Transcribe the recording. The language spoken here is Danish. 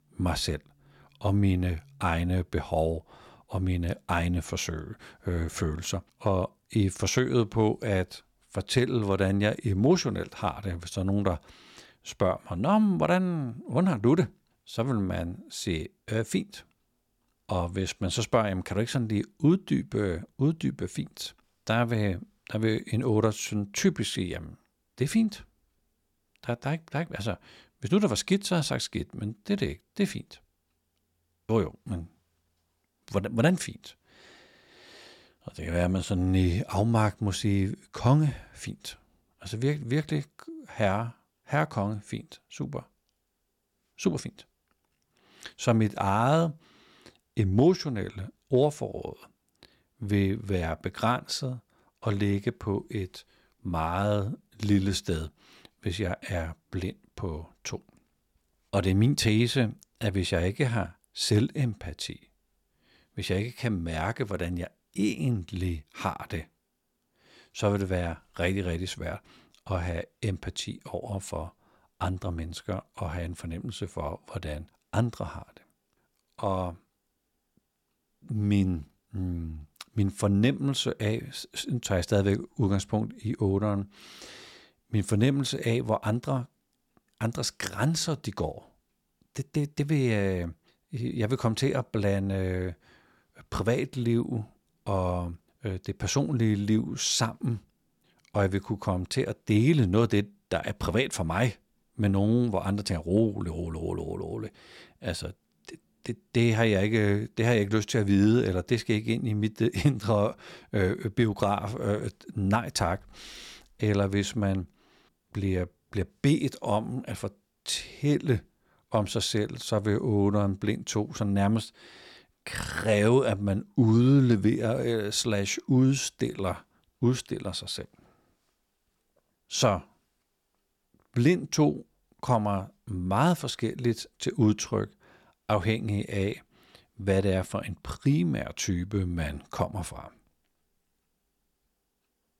mig selv og mine egne behov og mine egne forsøg- øh, følelser. Og i forsøget på at fortælle, hvordan jeg emotionelt har det. Hvis der er nogen, der spørger mig, Nå, men, hvordan har du det? Så vil man sige, at øh, er fint. Og hvis man så spørger, kan du ikke sådan lige uddybe, uddybe fint? Der vil, der vil en otter typisk sige, at det er fint. Der, der er ikke, der er ikke, altså, hvis nu der var skidt, så har jeg sagt skidt, men det, det er det ikke, det er fint. Jo jo, men hvordan, hvordan fint? Og det kan være, at man sådan i afmagt må konge, fint. Altså virkelig, virkelig herre, herre, konge, fint. Super. Super fint. Så mit eget emotionelle ordforråd vil være begrænset og ligge på et meget lille sted, hvis jeg er blind på to. Og det er min tese, at hvis jeg ikke har selvempati, hvis jeg ikke kan mærke, hvordan jeg egentlig har det, så vil det være rigtig, rigtig svært at have empati over for andre mennesker og have en fornemmelse for, hvordan andre har det. Og min, mm, min fornemmelse af, så tager jeg stadigvæk udgangspunkt i åderen, min fornemmelse af, hvor andre andres grænser, de går. Det, det, det vil jeg, jeg vil komme til at blande øh, privatliv og det personlige liv sammen, og at jeg vil kunne komme til at dele noget af det, der er privat for mig, med nogen, hvor andre tænker roligt, roligt, rolig, rolig, rolig. Altså, det, det, det, har jeg ikke, det har jeg ikke lyst til at vide, eller det skal ikke ind i mit indre øh, biograf. Øh, nej tak. Eller hvis man bliver bliver bedt om at fortælle om sig selv, så vil åderen en Blind To, så nærmest kræve at man udleverer/udstiller udstiller sig selv. Så blind to kommer meget forskelligt til udtryk afhængig af hvad det er for en primær type man kommer fra.